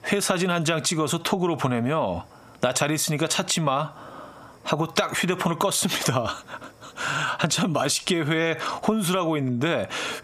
회사진 한장 찍어서 톡으로 보내며, 나 자리 있으니까 찾지 마. 하고 딱 휴대폰을 껐습니다. 한참 맛있게 회 혼술하고 있는데